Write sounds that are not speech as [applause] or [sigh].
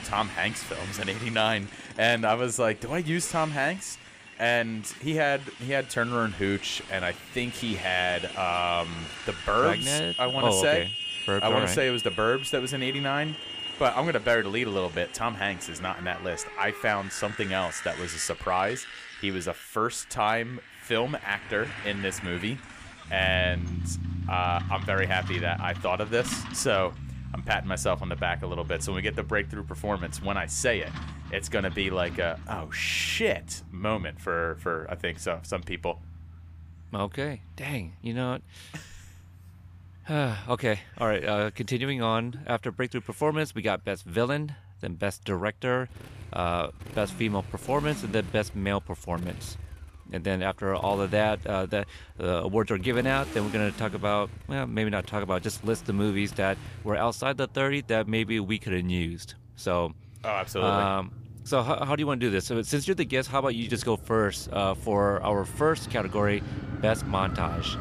tom hanks films in 89 and i was like do i use tom hanks and he had he had Turner and Hooch, and I think he had um, the Burbs. Dragnet? I want to oh, say okay. burbs, I want right. to say it was the Burbs that was in '89. But I'm gonna bury the lead a little bit. Tom Hanks is not in that list. I found something else that was a surprise. He was a first time film actor in this movie, and uh, I'm very happy that I thought of this. So. I'm patting myself on the back a little bit, so when we get the breakthrough performance, when I say it, it's gonna be like a oh shit moment for for I think some some people okay, dang, you know what [laughs] uh, okay, all right, uh continuing on after breakthrough performance, we got best villain, then best director, uh best female performance, and then best male performance. And then after all of that, uh, the uh, awards are given out. Then we're going to talk about, well, maybe not talk about, just list the movies that were outside the thirty that maybe we could have used. So, oh, absolutely. Um, so, h- how do you want to do this? So Since you're the guest, how about you just go first uh, for our first category, best montage?